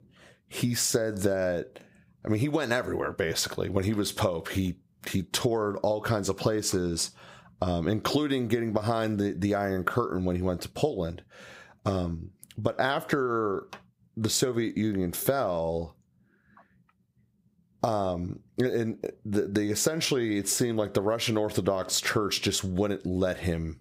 that, I mean, he went everywhere basically when he was Pope, he, he toured all kinds of places, um, including getting behind the, the iron curtain when he went to Poland. Um, but after the Soviet union fell, um, and the, the essentially, it seemed like the Russian Orthodox church just wouldn't let him